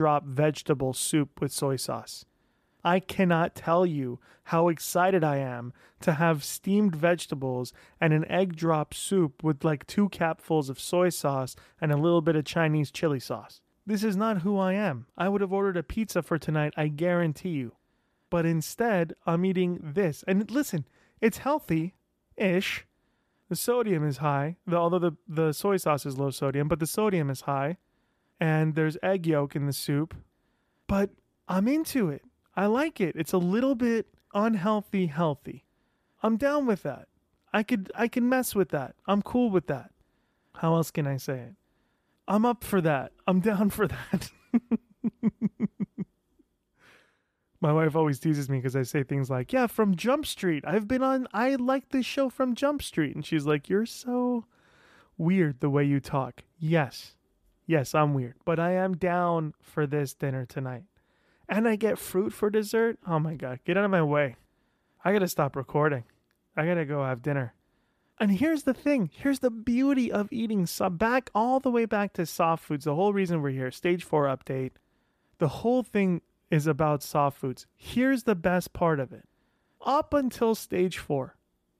vegetable soup with soy sauce. I cannot tell you how excited I am to have steamed vegetables and an egg drop soup with like two capfuls of soy sauce and a little bit of chinese chili sauce. This is not who I am. I would have ordered a pizza for tonight, I guarantee you. But instead, I'm eating this and listen, it's healthy. Ish, the sodium is high. The, although the the soy sauce is low sodium, but the sodium is high, and there's egg yolk in the soup. But I'm into it. I like it. It's a little bit unhealthy healthy. I'm down with that. I could I can mess with that. I'm cool with that. How else can I say it? I'm up for that. I'm down for that. My wife always teases me because I say things like, Yeah, from Jump Street. I've been on I like the show from Jump Street. And she's like, You're so weird the way you talk. Yes. Yes, I'm weird. But I am down for this dinner tonight. And I get fruit for dessert. Oh my god, get out of my way. I gotta stop recording. I gotta go have dinner. And here's the thing, here's the beauty of eating so back all the way back to soft foods. The whole reason we're here, stage four update, the whole thing. Is about soft foods. Here's the best part of it. Up until stage four,